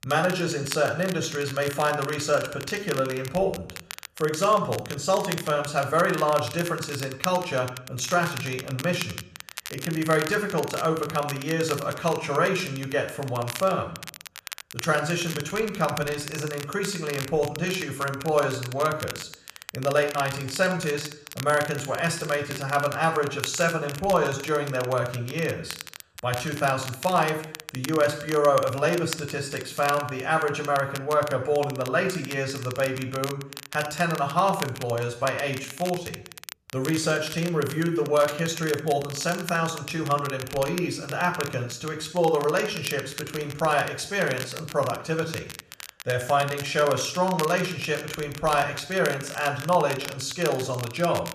managers in certain industries may find the research particularly important. For example, consulting firms have very large differences in culture and strategy and mission. It can be very difficult to overcome the years of acculturation you get from one firm. The transition between companies is an increasingly important issue for employers and workers. In the late 1970s, Americans were estimated to have an average of seven employers during their working years. By 2005, the US Bureau of Labor Statistics found the average American worker born in the later years of the baby boom had 10.5 employers by age 40. The research team reviewed the work history of more than 7,200 employees and applicants to explore the relationships between prior experience and productivity. Their findings show a strong relationship between prior experience and knowledge and skills on the job.